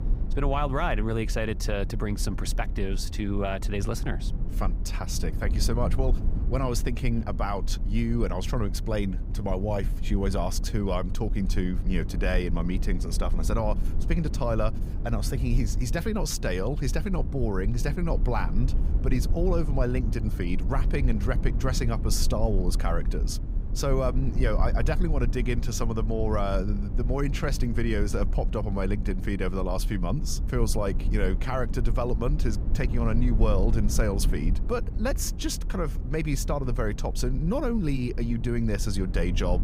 it's been a wild ride. I'm really excited to, to bring some perspectives to uh, today's listeners. Fantastic. Thank you so much, Well when i was thinking about you and i was trying to explain to my wife she always asks who i'm talking to you know today in my meetings and stuff and i said oh i'm speaking to tyler and i was thinking he's, he's definitely not stale he's definitely not boring he's definitely not bland but he's all over my linkedin feed rapping and dre- dressing up as star wars characters so um, you know I, I definitely want to dig into some of the more uh, the, the more interesting videos that have popped up on my LinkedIn feed over the last few months feels like you know character development is taking on a new world in sales feed but let's just kind of maybe start at the very top so not only are you doing this as your day job